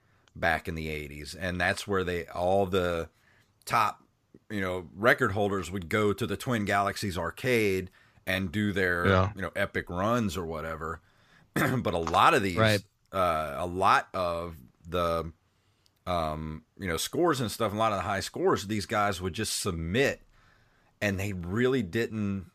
back in the '80s, and that's where they all the top you know record holders would go to the Twin Galaxies arcade and do their yeah. you know epic runs or whatever. but a lot of these, right. uh, a lot of the um, You know, scores and stuff, a lot of the high scores, these guys would just submit and they really didn't